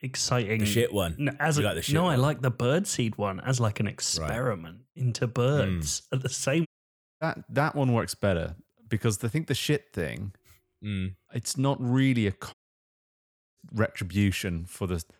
exciting. The shit one, as a- like the shit no, one. I like the bird seed one as like an experiment right. into birds mm. at the same That that one works better because I think the shit thing, mm. it's not really a comparable retribution for the